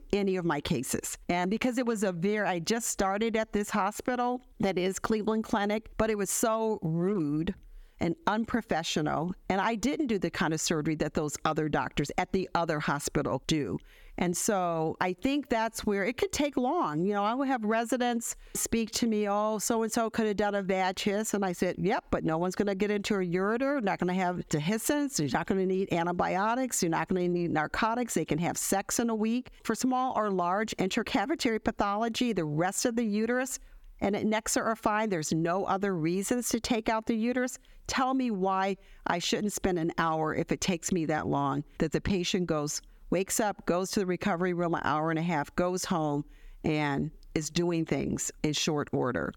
any of my cases. And because it was a very, I just started at this hospital that is Cleveland Clinic, but it was so rude and unprofessional. And I didn't do the kind of surgery that those other doctors at the other hospital do. And so I think that's where it could take long. You know, I would have residents speak to me, oh, so-and-so could have done a vag hiss. And I said, yep, but no one's going to get into a ureter, not going to have dehiscence. You're not going to need antibiotics. You're not going to need narcotics. They can have sex in a week. For small or large intercavitary pathology, the rest of the uterus and nexa are fine. There's no other reasons to take out the uterus. Tell me why I shouldn't spend an hour if it takes me that long that the patient goes wakes up, goes to the recovery room an hour and a half, goes home and is doing things in short order.